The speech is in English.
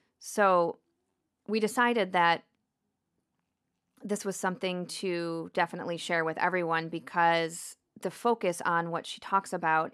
So, we decided that this was something to definitely share with everyone because. The focus on what she talks about